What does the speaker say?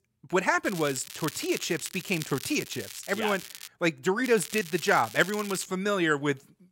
what happened was tortilla chips became tortilla chips everyone yeah. like doritos did the job everyone was familiar with